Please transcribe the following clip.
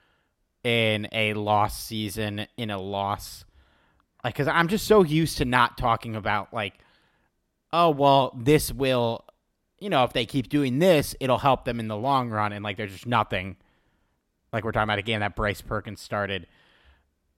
in a lost season, in a loss. Like, cause I'm just so used to not talking about like, oh well, this will, you know, if they keep doing this, it'll help them in the long run, and like, there's just nothing, like we're talking about again that Bryce Perkins started.